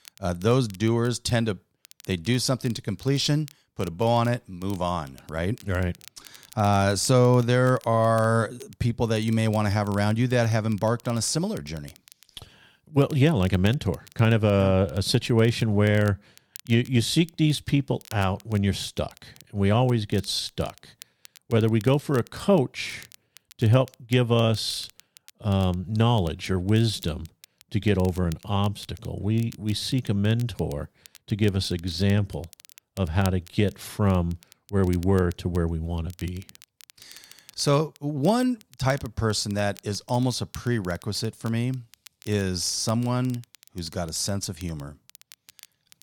Uh, those doers tend to they do something to completion put a bow on it move on right right uh, so there are people that you may want to have around you that have embarked on a similar journey well yeah like a mentor kind of a, a situation where you, you seek these people out when you're stuck and we always get stuck whether we go for a coach to help give us um, knowledge or wisdom to get over an obstacle We we seek a mentor to give us example of how to get from where we were to where we want to be. So, one type of person that is almost a prerequisite for me is someone who's got a sense of humor.